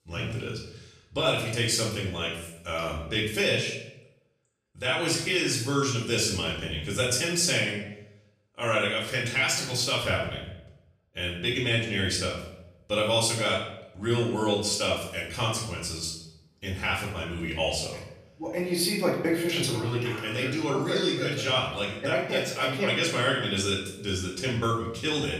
length it is. But if you take something like um, Big Fish, that was his version of this, in my opinion, because that's him saying, All right, I got fantastical stuff happening and big imaginary stuff, but I've also got real world stuff and consequences in half of my movie, also. Well, and you see like big fish that's is a the, really good character. and they do a really good character. job like that, I that's I'm, I, I guess my argument is that does that tim burton killed